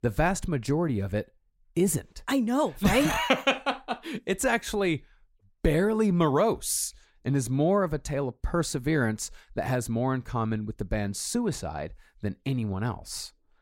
the vast majority of it isn't. I know, right? it's actually barely morose and is more of a tale of perseverance that has more in common with the band's suicide than anyone else.